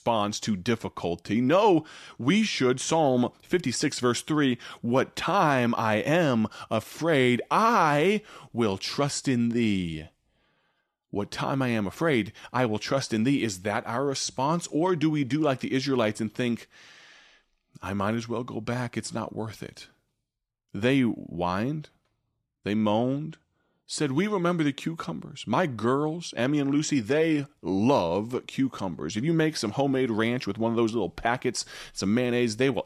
to difficulty. No, we should Psalm 56 verse three. What time I am afraid I will trust in thee. What time I am afraid, I will trust in thee. Is that our response? Or do we do like the Israelites and think, I might as well go back? It's not worth it. They whined, they moaned, said, We remember the cucumbers. My girls, Emmy and Lucy, they love cucumbers. If you make some homemade ranch with one of those little packets, some mayonnaise, they will